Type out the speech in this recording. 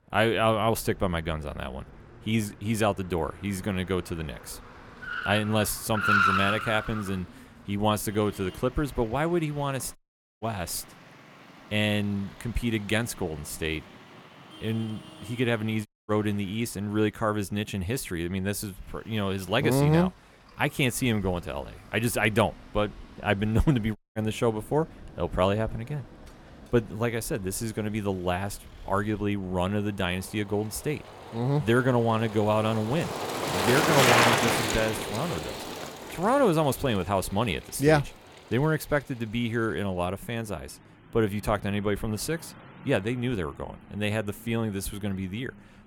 I I will stick by my guns on that one. He's he's out the door. He's going to go to the Knicks. I, unless something dramatic happens and he wants to go to the Clippers, but why would he want to stay West and compete against Golden State? And he could have an easier road in the East and really carve his niche in history. I mean, this is you know his legacy mm-hmm. now. I can't see him going to L.A. I just I don't. But I've been known to be wrong on the show before. It'll probably happen again. But like I said, this is going to be the last arguably run of the dynasty of Golden State. Mm-hmm. They're going to want to go out on a win. They're going to want it just as bad as Toronto does. Toronto is almost playing with house money at this stage. Yeah. They weren't expected to be here in a lot of fans' eyes. But if you talk to anybody from the Six. Yeah, they knew they were going, and they had the feeling this was going to be the year.